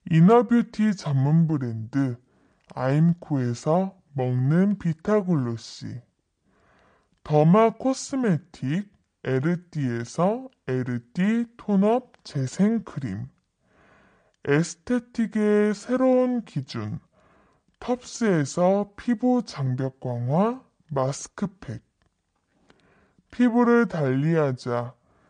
이너뷰티 전문 브랜드 아임코에서 먹는 비타글로시 더마 코스메틱 에르띠에서 에르띠 톤업 재생크림 에스테틱의 새로운 기준 텁스에서 피부 장벽광화 마스크팩 피부를 달리하자